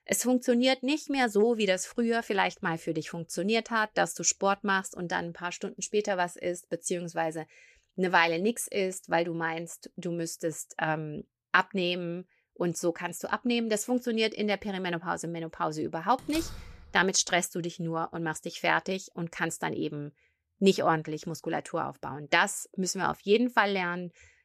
Es funktioniert nicht mehr so, wie das früher vielleicht mal für dich funktioniert hat, dass du Sport machst und dann ein paar Stunden später was isst, beziehungsweise eine Weile nichts isst, weil du meinst, du müsstest ähm, abnehmen. Und so kannst du abnehmen. Das funktioniert in der Perimenopause, Menopause überhaupt nicht. Damit stresst du dich nur und machst dich fertig und kannst dann eben nicht ordentlich Muskulatur aufbauen. Das müssen wir auf jeden Fall lernen,